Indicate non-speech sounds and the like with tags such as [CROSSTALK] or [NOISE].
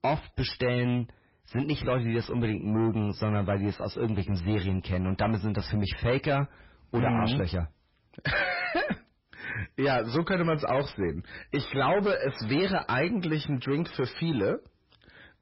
oft bestellen, sind nicht Leute, die das unbedingt mögen, sondern weil die es aus irgendwelchen Serien kennen. Und damit sind das für mich Faker oder mhm. Arschlöcher. [LAUGHS] Ja, so könnte man es auch sehen. Ich glaube, es wäre eigentlich ein Drink für viele,